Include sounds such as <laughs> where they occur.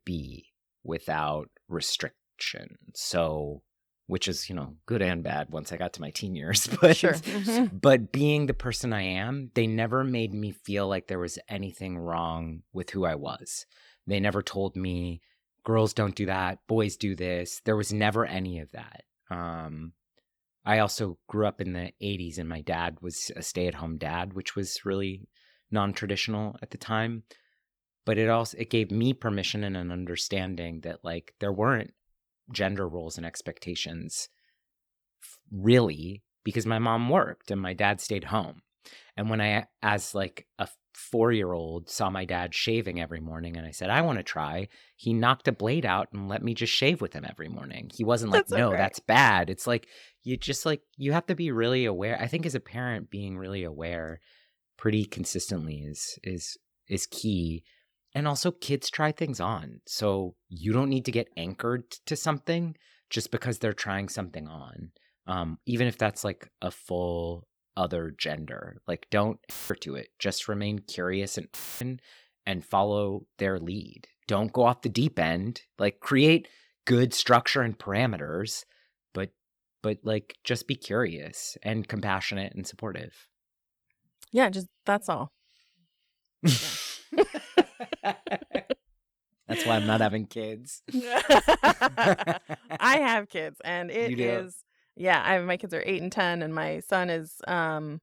be without restriction so which is, you know, good and bad. Once I got to my teen years, but sure. <laughs> but being the person I am, they never made me feel like there was anything wrong with who I was. They never told me, "Girls don't do that, boys do this." There was never any of that. Um, I also grew up in the '80s, and my dad was a stay-at-home dad, which was really non-traditional at the time. But it also it gave me permission and an understanding that, like, there weren't gender roles and expectations really because my mom worked and my dad stayed home and when i as like a 4 year old saw my dad shaving every morning and i said i want to try he knocked a blade out and let me just shave with him every morning he wasn't like that's no right. that's bad it's like you just like you have to be really aware i think as a parent being really aware pretty consistently is is is key and also kids try things on so you don't need to get anchored to something just because they're trying something on um, even if that's like a full other gender like don't anchor to it just remain curious and open and follow their lead don't go off the deep end like create good structure and parameters but but like just be curious and compassionate and supportive yeah just that's all yeah. <laughs> <laughs> That's why I'm not having kids. <laughs> <laughs> I have kids, and it is. It. Yeah, I have, my kids are eight and ten, and my son is. Um,